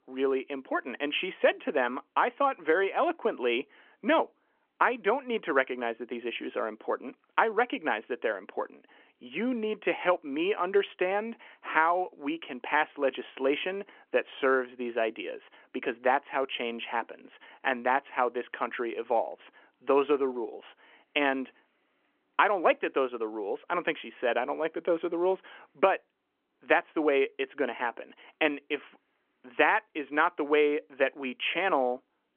really important. And she said to them, I thought very eloquently, no. I don't need to recognize that these issues are important. I recognize that they're important. You need to help me understand how we can pass legislation that serves these ideas because that's how change happens and that's how this country evolves. Those are the rules. And I don't like that those are the rules. I don't think she said I don't like that those are the rules, but that's the way it's going to happen. And if that is not the way that we channel